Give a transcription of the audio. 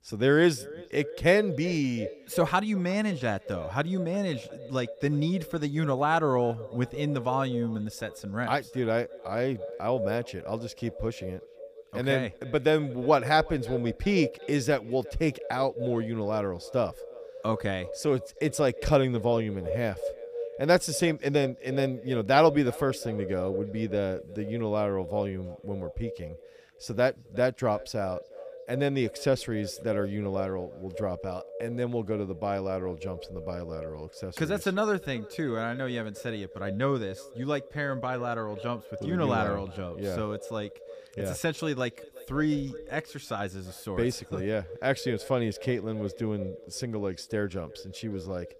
so there is it can be so how do you manage that though how do you manage like the need for the unilateral within the volume and the sets and reps I dude i I I'll match it I'll just keep pushing it Okay. and then but then what happens when we peak is that we'll take out more unilateral stuff okay so it's it's like cutting the volume in half and that's the same and then and then you know that'll be the first thing to go would be the the unilateral volume when we're peaking so that that drops out and then the accessories that are unilateral will drop out and then we'll go to the bilateral jumps and the bilateral accessories because that's another thing too and i know you haven't said it yet but i know this you like pairing bilateral jumps with, with unilateral, unilateral jumps yeah. so it's like it's yeah. essentially like three exercises of sorts. Basically, yeah. Actually, it's funny as Caitlin was doing single leg stair jumps, and she was like,